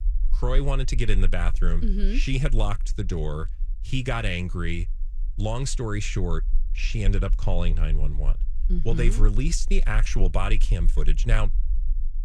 Croy wanted to get in the bathroom. Mm-hmm. She had locked the door. He got angry. Long story short, she ended up calling nine one one. Well, they've released the actual body cam footage now.